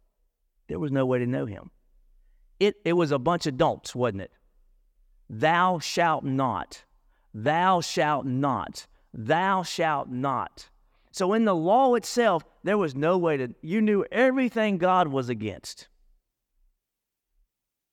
there was no way to know him. It it was a bunch of donts, wasn't it? Thou shalt not. Thou shalt not. Thou shalt not. So in the law itself, there was no way to you knew everything God was against.